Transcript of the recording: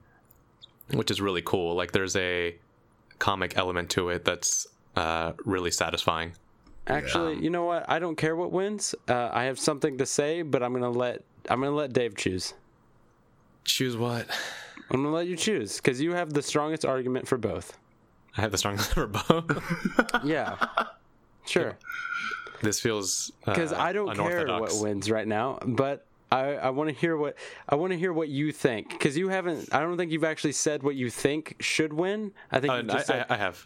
which is really cool like there's a comic element to it that's uh really satisfying Actually, yeah. you know what? I don't care what wins. Uh, I have something to say, but I'm gonna let I'm gonna let Dave choose. Choose what? I'm gonna let you choose because you have the strongest argument for both. I have the strongest for both. yeah. Sure. Yeah. This feels because uh, I don't unorthodox. care what wins right now, but i, I want to hear what I want to hear what you think because you haven't. I don't think you've actually said what you think should win. I think uh, you've just I, said... I, I have.